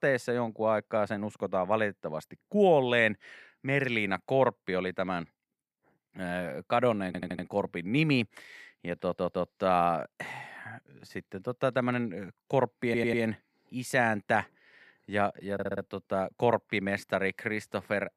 jonkun aikaa sen uskotaan valitettavasti kuolleen. Merliina Korppi oli tämän kadonneen korpin nimi. Ja tota, sitten tota tämmöinen korppien isäntä ja, ja tota korppimestari Christopher